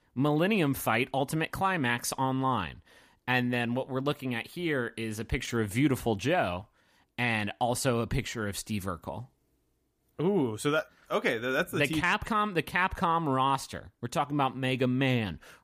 Millennium Fight Ultimate Climax online and then what we're looking at here is a picture of beautiful joe and also a picture of steve Urkel. ooh so that okay that's the, the t- capcom the capcom roster we're talking about mega man